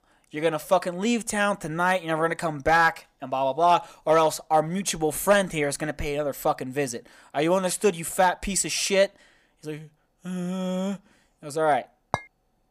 you're going to fucking leave town tonight you're never going to come back and blah blah blah or else our mutual friend here is going to pay another fucking visit are you understood you fat piece of shit he's like It uh. was all right